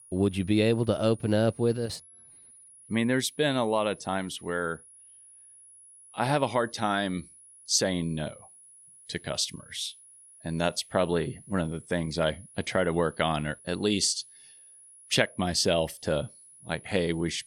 Would you be able to open up with us? I mean, there's been a lot of times where I have a hard time saying no to customers. And that's probably one of the things I, I try to work on, or at least check myself to like, hey, we